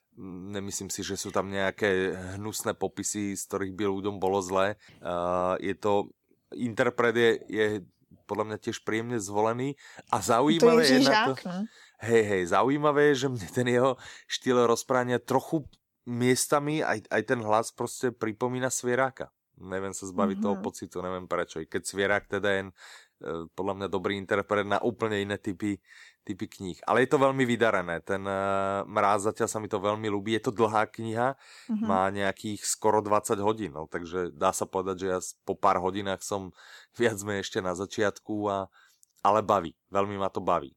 nemyslím si, že jsou tam nějaké hnusné popisy, z kterých by lidem bolo zlé. Uh, je to, interpret je, je podle mě těž příjemně zvolený a zaujímavé to je, žižák, je na to... Hej, hej, zaujímavé je, že mě ten jeho styl rozprávání trochu Města mi aj, aj ten hlas prostě připomíná Svěráka. Nevím, se zbavit mm -hmm. toho pocitu, nevím, prečo. I keď Svěrák teda jen, podle mě, dobrý interpret na úplně jiné typy, typy knih. Ale je to velmi vydarené. Ten uh, Mráz mi to velmi líbí. Je to dlhá kniha, mm -hmm. má nějakých skoro 20 hodin. No, takže dá sa povedať, že ja po pár hodinách jsem věcme ještě na začátku. A... Ale baví. Velmi má to baví.